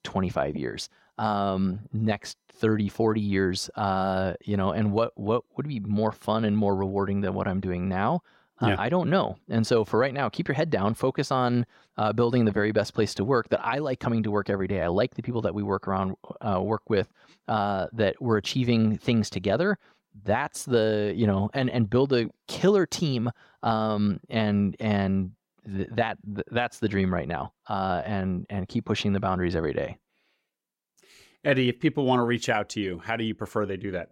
25 years? Um, next 30, 40 years? Uh, you know, and what what would be more fun and more rewarding than what I'm doing now? Yeah. Uh, I don't know, and so for right now, keep your head down. Focus on uh, building the very best place to work that I like coming to work every day. I like the people that we work around, uh, work with, uh, that we're achieving things together. That's the you know, and and build a killer team. Um, and and th- that th- that's the dream right now. Uh, and and keep pushing the boundaries every day. Eddie, if people want to reach out to you, how do you prefer they do that?